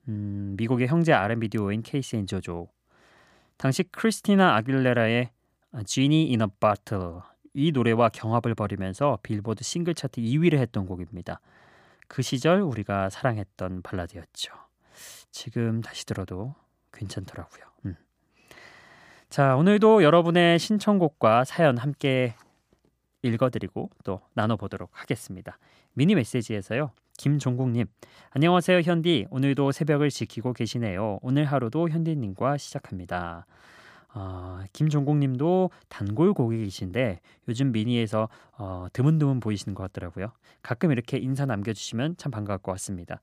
음, 미국의 형제 R&B 비디오인 케이스 앤저죠 당시 크리스티나 아귈레라의 'Ginny in a Bottle' 이 노래와 경합을 벌이면서 빌보드 싱글 차트 2위를 했던 곡입니다. 그 시절 우리가 사랑했던 발라드였죠. 지금 다시 들어도 괜찮더라고요. 음. 자, 오늘도 여러분의 신청곡과 사연 함께 읽어드리고 또 나눠보도록 하겠습니다. 미니 메시지에서요. 김종국님 안녕하세요 현디 오늘도 새벽을 지키고 계시네요 오늘 하루도 현디님과 시작합니다 어, 김종국님도 단골 고객이신데 요즘 미니에서 어, 드문드문 보이시는 것 같더라고요 가끔 이렇게 인사 남겨주시면 참 반가울 것 같습니다